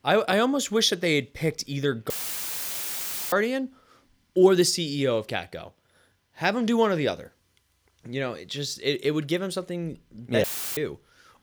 I, I almost wish that they had picked either, Guardian or the CEO of Catco, Have him do one or the other. You know, it just it, it would give him something better do.